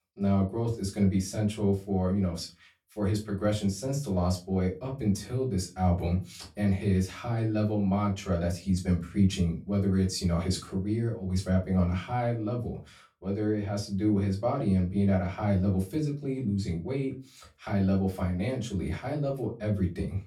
Now growth is going to be central for you know. For his progression since the Lost Boy up until this album, and his high level mantra that he's been preaching, whether it's you know his career always rapping on a high level, whether it has to do with his body and being at a high level physically, losing weight, high level financially, high level everything,